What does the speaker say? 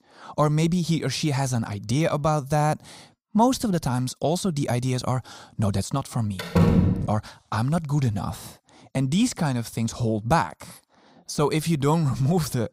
Or maybe he or she has an idea about that. Most of the times, also, the ideas are no, that's not for me, or I'm not good enough. And these kind of things hold back. So, if you don't remove the,